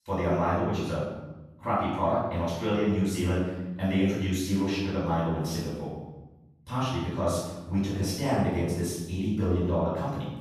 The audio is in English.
for their Milo, which is a crappy product in Australia, New Zealand, and they introduced zero sugar Milo in Singapore, partially because we took a stand against this $80 billion company.